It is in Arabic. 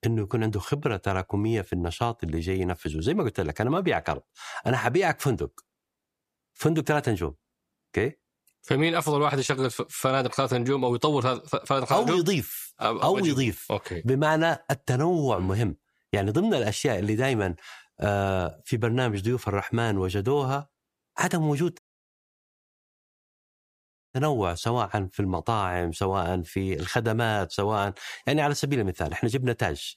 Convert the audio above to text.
انه يكون عنده خبره تراكميه في النشاط اللي جاي ينفذه زي ما قلت لك انا ما ابيعك انا حبيعك فندق فندق ثلاثة نجوم اوكي okay. فمين افضل واحد يشغل فنادق ثلاثة نجوم او يطور هذا نجوم او يضيف او, أو يضيف okay. بمعنى التنوع مهم يعني ضمن الاشياء اللي دائما في برنامج ضيوف الرحمن وجدوها عدم وجود تنوع سواء في المطاعم سواء في الخدمات سواء يعني على سبيل المثال احنا جبنا تاج